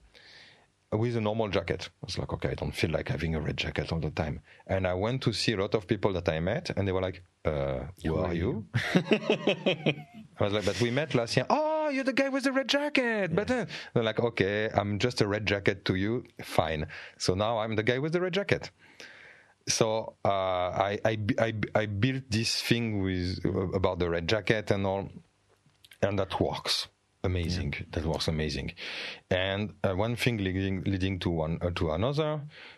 with a normal jacket. I was like, okay, I don't feel like having a red jacket all the time. And I went to see a lot of people that I met, and they were like, uh, who you are, are you? you. I was like, but we met last year. Oh, you're the guy with the red jacket. Yeah. But uh, they're like, okay, I'm just a red jacket to you. Fine. So now I'm the guy with the red jacket. So uh, I I I I built this thing with about the red jacket and all, and that works. Amazing. Yeah. That works amazing. And uh, one thing leading leading to one uh, to another.